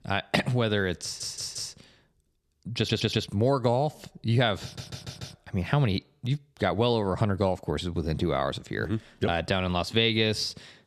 uh, whether it's just more golf, you have—I mean, how many? You've got well over hundred golf courses within two hours of here mm-hmm. yep. uh, down in Las Vegas.